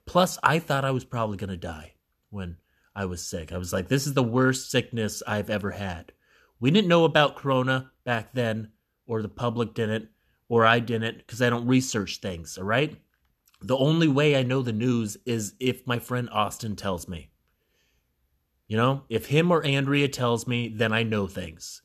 Plus, I thought I was probably gonna die when I was sick. I was like, this is the worst sickness I've ever had. We didn't know about Corona back then, or the public didn't, or I didn't, because I don't research things, all right? The only way I know the news is if my friend Austin tells me. You know, if him or Andrea tells me, then I know things.